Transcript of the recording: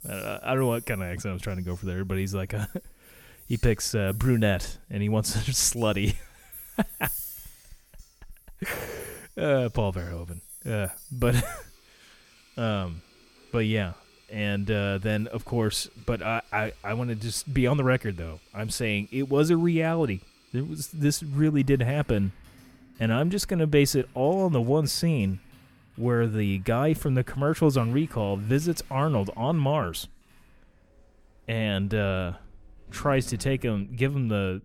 know what kind of accent i was trying to go for there but he's like uh he picks uh brunette and he wants a slutty uh paul verhoeven uh but um but yeah and uh, then, of course, but I, I, I want to just be on the record, though. I'm saying it was a reality. There was this really did happen, and I'm just gonna base it all on the one scene where the guy from the commercials on Recall visits Arnold on Mars and uh, tries to take him, give him the